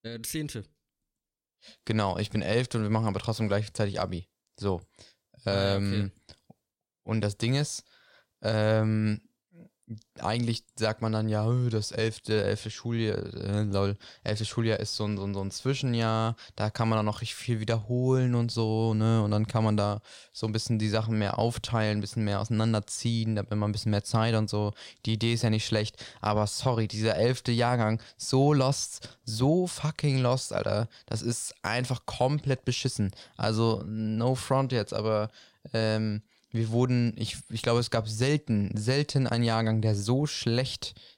Äh, 10. Genau, ich bin 11. und wir machen aber trotzdem gleichzeitig Abi, so. Ähm, okay. und das Ding ist, ähm. Eigentlich sagt man dann ja, das elfte, elfte äh, Schuljahr ist so ein, so, ein, so ein Zwischenjahr, da kann man dann noch richtig viel wiederholen und so, ne, und dann kann man da so ein bisschen die Sachen mehr aufteilen, ein bisschen mehr auseinanderziehen, da hat man ein bisschen mehr Zeit und so. Die Idee ist ja nicht schlecht, aber sorry, dieser elfte Jahrgang, so lost, so fucking lost, Alter, das ist einfach komplett beschissen. Also, no front jetzt, aber, ähm, wir wurden ich, ich glaube es gab selten selten einen Jahrgang der so schlecht